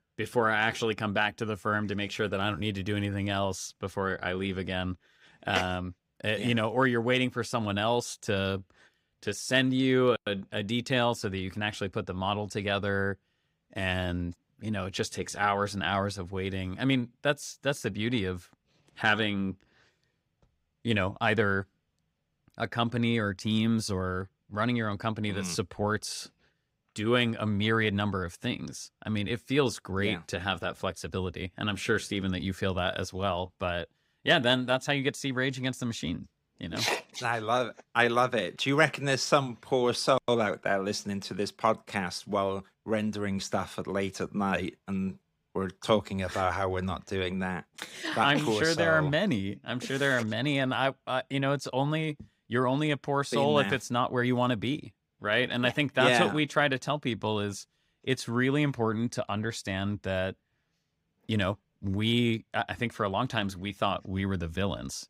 before i actually come back to the firm to make sure that i don't need to do anything else before i leave again? Um, you know, or you're waiting for someone else to, to send you a, a detail so that you can actually put the model together. and, you know, it just takes hours and hours of waiting. i mean, that's, that's the beauty of having, you know, either a company or teams or running your own company that mm. supports doing a myriad number of things. I mean, it feels great yeah. to have that flexibility, and I'm sure, Stephen, that you feel that as well. But yeah, then that's how you get to see Rage Against the Machine. You know, I love, it. I love it. Do you reckon there's some poor soul out there listening to this podcast while rendering stuff at late at night and? We're talking about how we're not doing that, that I'm sure soul. there are many. I'm sure there are many, and i, I you know it's only you're only a poor soul if it's not where you want to be, right? And I think that's yeah. what we try to tell people is it's really important to understand that you know we i think for a long time we thought we were the villains